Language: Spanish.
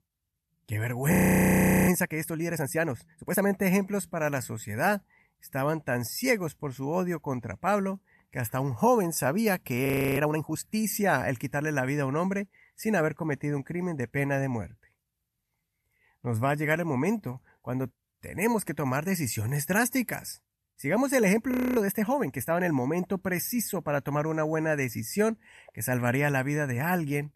Qué vergüenza que estos líderes ancianos, supuestamente ejemplos para la sociedad, estaban tan ciegos por su odio contra Pablo, que hasta un joven sabía que era una injusticia el quitarle la vida a un hombre sin haber cometido un crimen de pena de muerte. Nos va a llegar el momento, cuando tenemos que tomar decisiones drásticas. Sigamos el ejemplo de este joven que estaba en el momento preciso para tomar una buena decisión que salvaría la vida de alguien